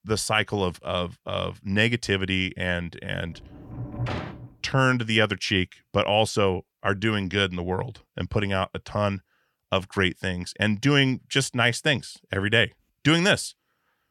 the cycle of, of, of negativity and, and turned the other cheek, but also are doing good in the world and putting out a ton of, of great things and doing just nice things every day doing this